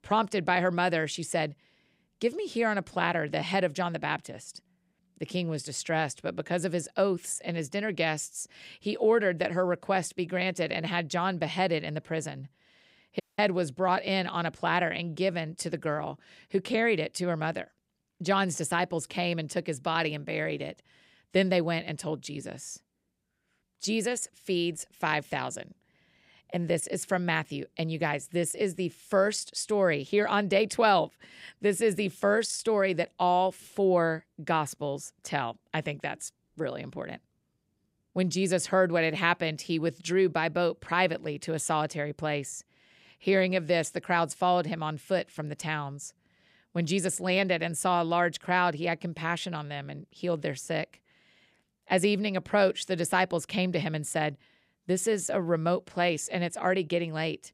Prompted by her mother, she said, Give me here on a platter the head of John the Baptist. The king was distressed, but because of his oaths and his dinner guests, he ordered that her request be granted and had John beheaded in the prison. His head was brought in on a platter and given to the girl, who carried it to her mother. John's disciples came and took his body and buried it. Then they went and told Jesus. Jesus feeds 5,000. And this is from Matthew. And you guys, this is the first story here on day 12. This is the first story that all four gospels tell. I think that's really important. When Jesus heard what had happened, he withdrew by boat privately to a solitary place. Hearing of this, the crowds followed him on foot from the towns. When Jesus landed and saw a large crowd, he had compassion on them and healed their sick. As evening approached, the disciples came to him and said, This is a remote place and it's already getting late.